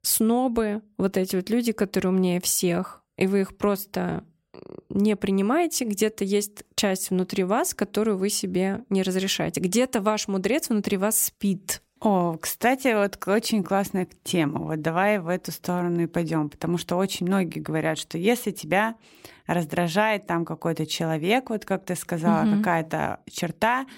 снобы, вот эти вот люди, которые умнее всех, и вы их просто не принимаете, где-то есть часть внутри вас, которую вы себе не разрешаете. Где-то ваш мудрец внутри вас спит. О, oh, кстати, вот очень классная тема. Вот давай в эту сторону и пойдем, потому что очень многие говорят, что если тебя раздражает там какой-то человек, вот как ты сказала, mm-hmm. какая-то черта,